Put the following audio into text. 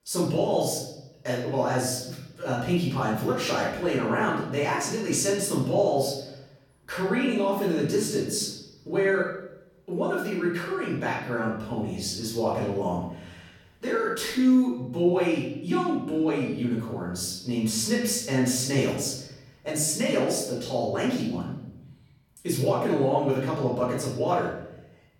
some balls, well, as uh, Pinkie Pie and Fluttershy are playing around, they accidentally send some balls careening off into the distance where. One of the recurring background ponies is walking along. There are two boy, young boy unicorns named Snips and Snails. And Snails, the tall, lanky one, is walking along with a couple of buckets of water.